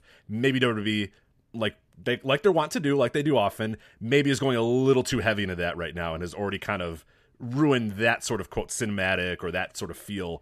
maybe WWE, like they, like they want to do, like they do often, maybe is going a little too heavy into that right now, and has already kind of ruined that sort of quote cinematic or that sort of feel